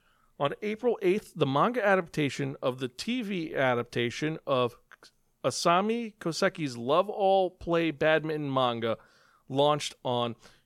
on april 8th the manga adaptation of the tv adaptation of asami koseki's love all play badminton manga launched on